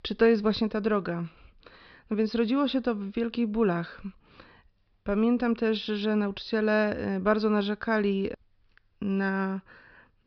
czy to jest właśnie ta droga? No więc rodziło się to w wielkich bólach. Pamiętam też, że nauczyciele bardzo narzekali na,